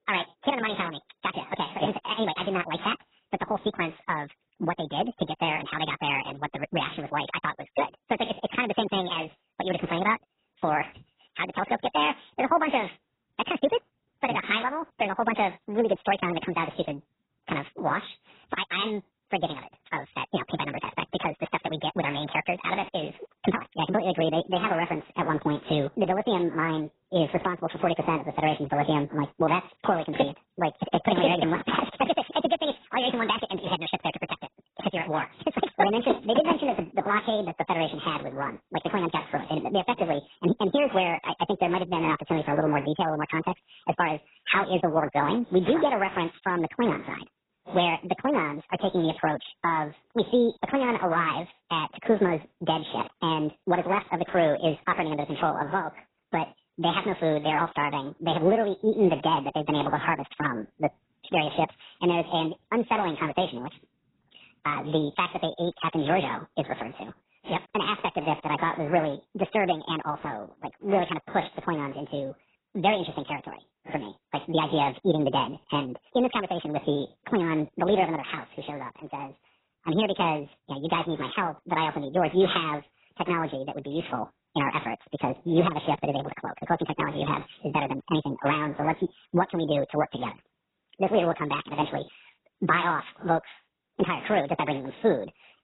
all right kid on a mining colony gotcha okay so it yeah. was anyway i did not like that but the whole sequence of what they did to get there and how they got there and what the re- reaction was like i thought was good so it's like it's it's kind of the same thing as what you were just complaining about for how did the telescope get there there's a whole bunch of that's kind of stupid but yeah. at a high level there's a whole bunch of really good storytelling that comes out of the stupid kind of wash. So I I'm forgiving of it of that, you know, paint by numbers aspect because the stuff that we get with our main characters out of it is compelling. Yeah, I completely agree. They they have a reference at one point to the Dilithium mine is responsible for 40% of the Federation's dilithium. I'm like, "Well, that's poorly conceived." Like it's, like it's putting it's all good, your eggs in one basket. I was going to say, it's a good thing it's all your eggs in one basket and that you had no ships there to protect it because you're at war. It's like well, they mentioned they did mention that the, the blockade that the Federation had was run like the Klingons got through okay. it. They, they effectively okay. and he, and here's where I, I think there might have been an opportunity for a little more detail, a little more context as far as how is the war going? We do well. get a reference from the Klingon side. Where the Klingons are taking the approach of we see a Klingon arrive at Takuvma's dead ship, and what is left of the crew is operating under the control of Vulk, but they have no food. They are all starving. They have literally eaten the dead that they've been able to harvest from the various ships. And there's a, an unsettling conversation in which. Uh, the fact that they ate Captain Giorgio is referred to. Yep. An aspect of this that I thought was really disturbing and also, like, really kind of pushed the Klingons into very interesting territory for me. Like, the idea of eating the dead. And in this conversation with the Klingon, the leader of another house who shows up and says, I'm here because. You, know, you guys need my help but i also need yours you have technology that would be useful in our efforts because you have a ship that is able to cloak the cloaking technology you have is better than anything around so let's see what can we do to work together this leader will come back and eventually buy off volk's entire crew just by bringing them food